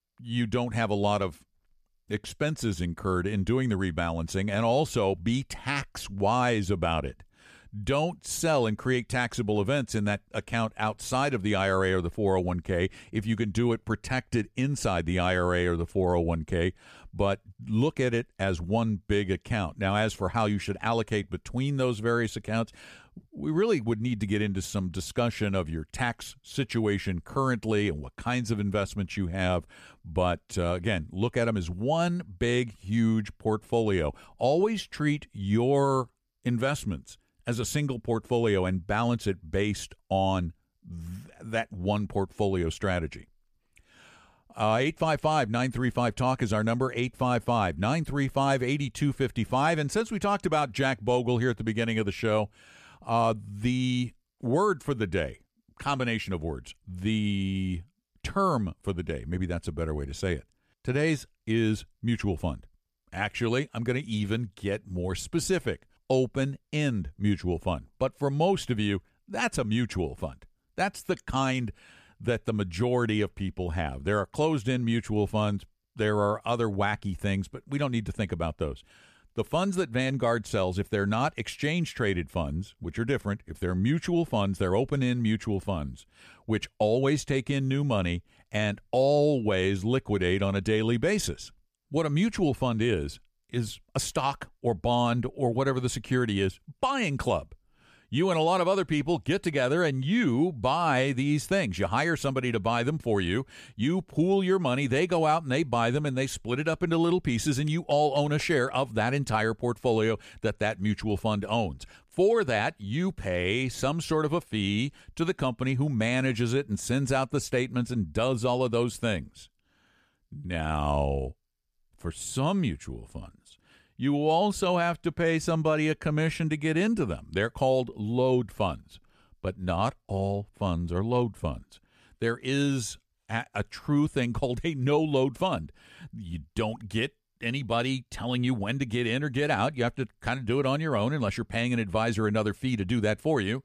you don't have a lot of expenses incurred in doing the rebalancing and also be tax wise about it. Don't sell and create taxable events in that account outside of the IRA or the 401k if you can do it protected inside the IRA or the 401k. But look at it as one big account. Now, as for how you should allocate between those various accounts, we really would need to get into some discussion of your tax situation currently and what kinds of investments you have. But uh, again, look at them as one big, huge portfolio. Always treat your investments. As a single portfolio and balance it based on th- that one portfolio strategy. 855 uh, 935 Talk is our number, 855 935 8255. And since we talked about Jack Bogle here at the beginning of the show, uh, the word for the day, combination of words, the term for the day, maybe that's a better way to say it, today's is mutual fund. Actually, I'm going to even get more specific open-end mutual fund. But for most of you, that's a mutual fund. That's the kind that the majority of people have. There are closed-end mutual funds, there are other wacky things, but we don't need to think about those. The funds that Vanguard sells if they're not exchange-traded funds, which are different, if they're mutual funds, they're open-end mutual funds, which always take in new money and always liquidate on a daily basis. What a mutual fund is is a stock or bond or whatever the security is, buying club. You and a lot of other people get together and you buy these things. You hire somebody to buy them for you. You pool your money. They go out and they buy them and they split it up into little pieces and you all own a share of that entire portfolio that that mutual fund owns. For that, you pay some sort of a fee to the company who manages it and sends out the statements and does all of those things. Now, for some mutual funds, you also have to pay somebody a commission to get into them. They're called load funds, but not all funds are load funds. There is a, a true thing called a no load fund. You don't get anybody telling you when to get in or get out. You have to kind of do it on your own unless you're paying an advisor another fee to do that for you.